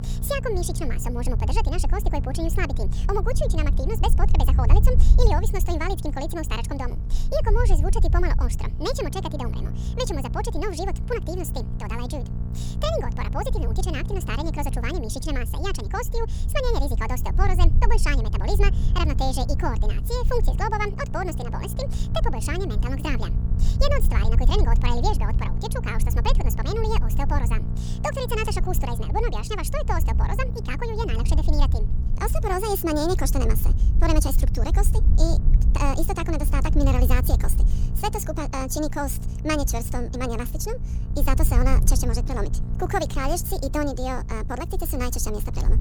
S jakom mišićnom masom možemo podržati naše kosti koje počinju slabiti, omogućujući nam aktivnost bez potrebe za hodalicom ili ovisnost o invalidskim kolicima u staračkom domu. Iako može zvučati pomalo oštro, nećemo čekati da umremo, već ćemo započeti nov život pun aktivnosti, dodala je Jude. Trening otpora pozitivno utječe na aktivno starenje kroz očuvanje mišićne mase, jačanje kostiju, smanjenje rizika od osteoporoze, poboljšanje metabolizma, ravnoteže i koordinacije, funkcije zglobova, otpornosti na bolesti te poboljšanje mentalnog zdravlja. Jedna od stvari na koji trening otpora ili vježbe otpora utječu kao što smo prethodno spomenuli je osteoporoza. Doktorica Nataša Kustura iz Melbourne objašnjava što je to osteoporoza i kako ju je najlakše definirati. Osteoporoza je smanjenje koštane mase, poremećaj strukture kosti i isto tako nedostatak mineralizacije kosti. Sve to skupa čini kost manje čvrstom i manje elastičnom i zato se ona češće može prelomiti. Kukovi kralješci i donji dio podlaktice su najčešća mjesta preloma.